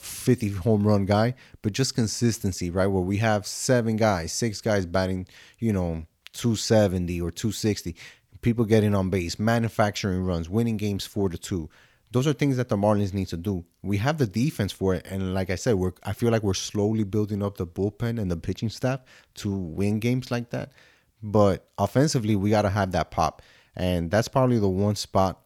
50 home run guy, but just consistency, right? Where we have seven guys, six guys batting, you know. 270 or 260, people getting on base, manufacturing runs, winning games four to two. Those are things that the Marlins need to do. We have the defense for it, and like I said, we're I feel like we're slowly building up the bullpen and the pitching staff to win games like that. But offensively, we got to have that pop, and that's probably the one spot